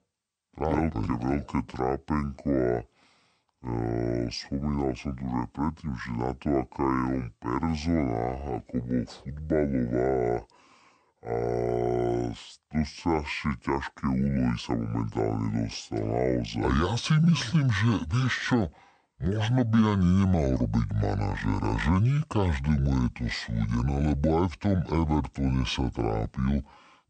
trápenko. Veľké, veľké trápenko a spomínal som tu aj predtým, že na to, aká je on persona, ako bol futbalová a dosť ťažké úlohy sa momentálne dostal naozaj. A ja si myslím, že vieš čo, možno by ani nemal robiť manažera, že nie každému je to súdené, lebo aj v tom Evertone sa trápil.